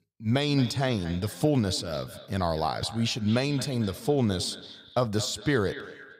maintain the fullness of in our lives. We should maintain the fullness of the Spirit